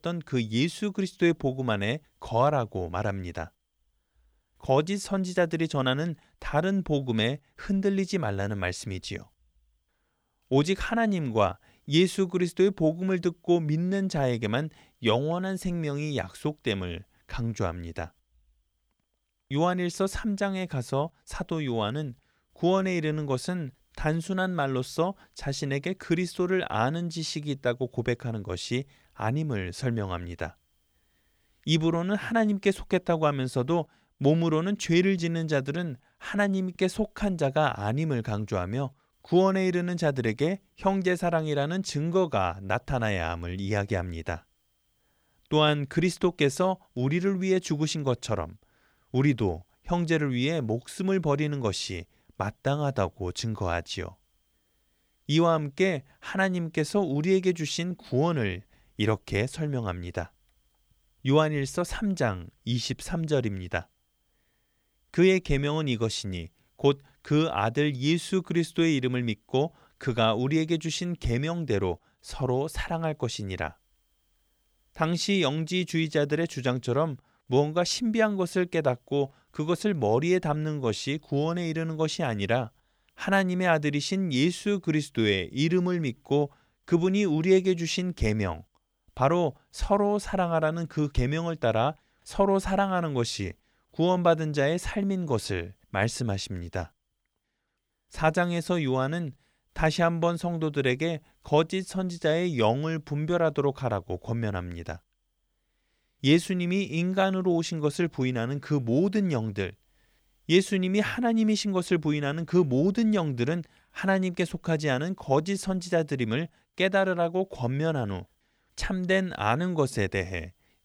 그 예수 그리스도의 복음 안에 거하라고 말합니다. 거짓 선지자들이 전하는 다른 복음에 흔들리지 말라는 말씀이지요. 오직 하나님과 예수 그리스도의 복음을 듣고 믿는 자에게만 영원한 생명이 약속됨을 강조합니다. 요한 1서 3장에 가서 사도 요한은 구원에 이르는 것은 단순한 말로서 자신에게 그리스도를 아는 지식이 있다고 고백하는 것이 아님을 설명합니다. 입으로는 하나님께 속했다고 하면서도 몸으로는 죄를 짓는 자들은 하나님께 속한 자가 아님을 강조하며 구원에 이르는 자들에게 형제 사랑이라는 증거가 나타나야 함을 이야기합니다. 또한 그리스도께서 우리를 위해 죽으신 것처럼 우리도 형제를 위해 목숨을 버리는 것이 마땅하다고 증거하지요. 이와 함께 하나님께서 우리에게 주신 구원을 이렇게 설명합니다. 요한일서 3장 23절입니다. 그의 계명은 이것이니 곧그 아들 예수 그리스도의 이름을 믿고 그가 우리에게 주신 계명대로 서로 사랑할 것이니라. 당시 영지주의자들의 주장처럼 무언가 신비한 것을 깨닫고 그것을 머리에 담는 것이 구원에 이르는 것이 아니라 하나님의 아들이신 예수 그리스도의 이름을 믿고 그분이 우리에게 주신 계명, 바로 서로 사랑하라는 그 계명을 따라 서로 사랑하는 것이 구원 받은 자의 삶인 것을. 말씀하십니다. 4장에서 요한은 다시 한번 성도들에게 거짓 선지자의 영을 분별하도록 하라고 권면합니다. 예수님이 인간으로 오신 것을 부인하는 그 모든 영들, 예수님이 하나님이신 것을 부인하는 그 모든 영들은 하나님께 속하지 않은 거짓 선지자들임을 깨달으라고 권면한 후 참된 아는 것에 대해